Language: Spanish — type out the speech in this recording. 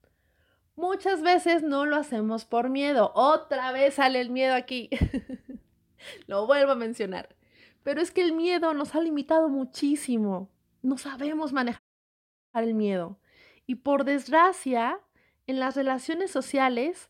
Muchas veces no lo hacemos por miedo. Otra vez sale el miedo aquí. lo vuelvo a mencionar. Pero es que el miedo nos ha limitado muchísimo. No sabemos manejar el miedo. Y por desgracia, en las relaciones sociales,